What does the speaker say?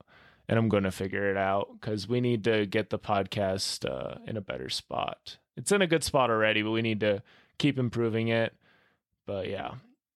and i'm gonna figure it out because we need to get the podcast uh, in a better spot it's in a good spot already but we need to keep improving it but yeah